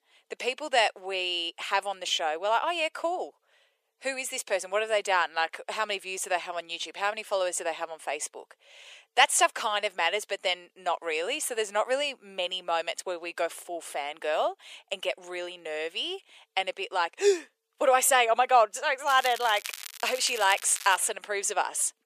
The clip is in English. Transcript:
the people that we have on the show, well, like, oh yeah, cool. Who is this person? What have they done? Like how many views do they have on YouTube? How many followers do they have on Facebook? that stuff kind of matters but then not really so there's not really many moments where we go full fangirl and get really nervy and a bit like what do i say oh my god I'm so excited like i hope she likes us and approves of us